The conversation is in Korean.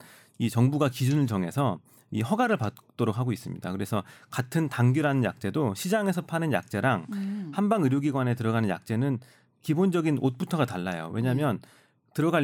이 정부가 기준을 정해서 이 허가를 받도록 하고 있습니다. 그래서 같은 단결한 약제도 시장에서 파는 약제랑 한방 의료기관에 들어가는 약제는 기본적인 옷부터가 달라요. 왜냐하면